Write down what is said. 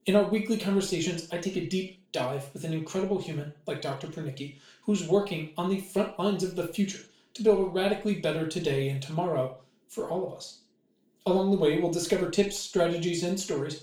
In our weekly conversations, I take a deep dive with an incredible human like Dr. Pernicki, who's working on the front lines of the future to build a radically better today and tomorrow for all of us. Along the way, we'll discover tips, strategies, and stories